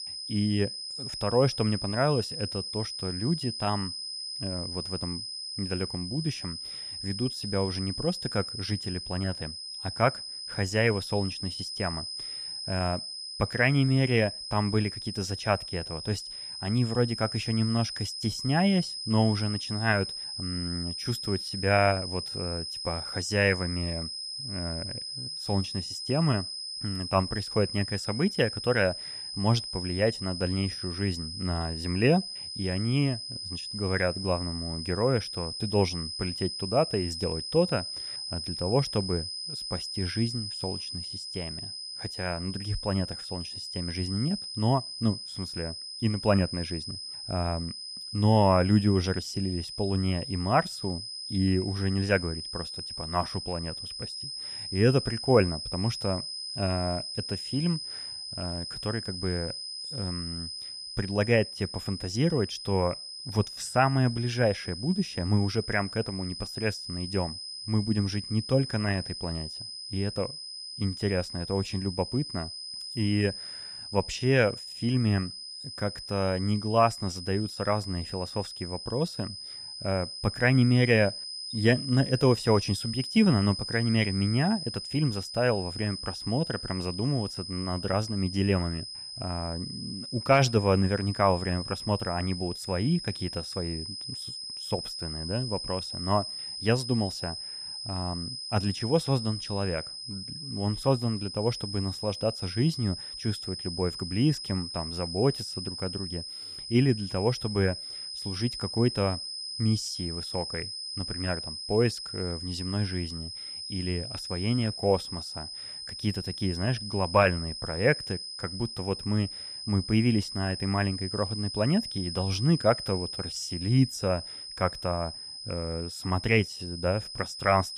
И второе, что мне понравилось, это то, что люди там, вот в этом недалеком будущем, ведут себя уже не просто как жители планеты, а как хозяева Солнечной системы. По крайней мере, там были какие-то зачатки этого, то есть они вроде как еще немножко стесняясь, но уже начинают чувствовать себя вот типа хозяевами солнечной системы. Там происходит некое событие, которое может повлиять на дальнейшую жизнь на земле и они значит, говорят главному герою, что ты должен полететь туда-то и сделать то-то для того чтобы спасти жизнь в солнечной системе. Хотя на других планетах в Солнечной системе жизни нет, но, ну, в смысле, инопланетной жизни. Но люди уже расселились по Луне и Марсу, и уже нельзя говорить просто, типа, нашу планету спасти. И это прикольно, потому что это фильм, который как бы предлагает тебе пофантазировать, что вот в самое ближайшее будущее мы уже прям к этому непосредственно идем. Мы будем жить не только на этой планете. И это... Интересно, это очень любопытно. И вообще, в фильме как-то негласно задаются разные философские вопросы. По крайней мере, я... это все очень субъективно, но, по крайней мере, меня этот фильм заставил во время просмотра прям задумываться над разными дилеммами. У каждого наверняка во время просмотра они будут свои, какие-то свои собственные да, вопросы. Но я задумался. А для чего создан человек? Он создан для того, чтобы наслаждаться жизнью, чувствовать любовь к близким, там, заботиться друг о друге, или для того, чтобы служить какой-то миссии высокой, например, там, поиск внеземной жизни или освоение космоса, какие-то такие, знаешь, глобальные проекты, как будто вот мы, мы появились на этой маленькой крохотной планетке и должны как-то вот расселиться, как-то смотреть да, в